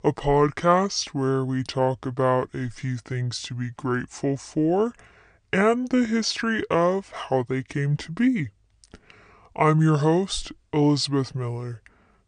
a podcast where we talk about a few things to be grateful for and the history of how they came to be. I'm your host, Elizabeth Miller.